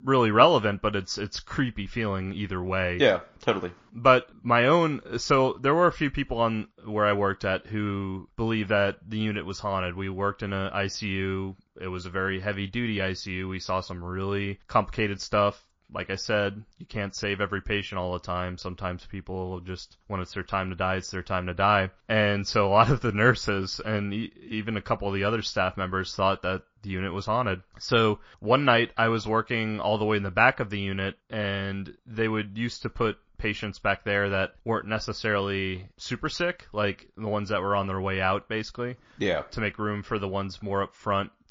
really relevant, but it's it's creepy feeling either way. Yeah, totally. But my own so there were a few people on where I worked at who believe that the unit was haunted. We worked in a ICU. It was a very heavy duty ICU. We saw some really complicated stuff. Like I said, you can't save every patient all the time. Sometimes people just, when it's their time to die, it's their time to die. And so a lot of the nurses and e- even a couple of the other staff members thought that the unit was haunted. So one night I was working all the way in the back of the unit, and they would used to put patients back there that weren't necessarily super sick, like the ones that were on their way out, basically. Yeah. To make room for the ones more up front